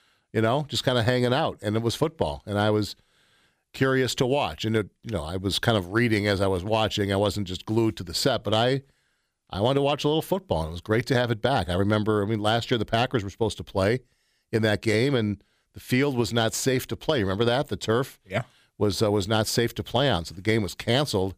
you know, just kind of hanging out. And it was football. And I was curious to watch. And, it, you know, I was kind of reading as I was watching. I wasn't just glued to the set, but I. I wanted to watch a little football. and It was great to have it back. I remember. I mean, last year the Packers were supposed to play in that game, and the field was not safe to play. Remember that the turf yeah. was uh, was not safe to play on, so the game was canceled.